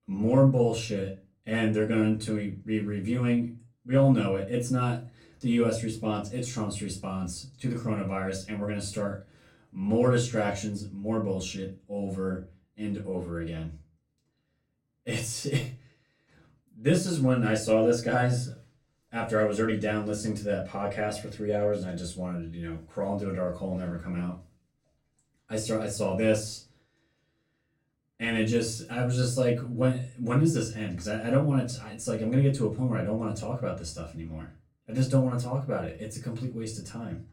more bullshit, and they're going to be reviewing. We all know it. It's not the U.S. response, it's Trump's response to the coronavirus, and we're going to start more distractions, more bullshit over and over again. It's. It, this is when i saw this guys after i was already down listening to that podcast for three hours and i just wanted to you know crawl into a dark hole and never come out i saw this and it just i was just like when does when this end because I, I don't want to it's like i'm gonna get to a point where i don't want to talk about this stuff anymore i just don't want to talk about it it's a complete waste of time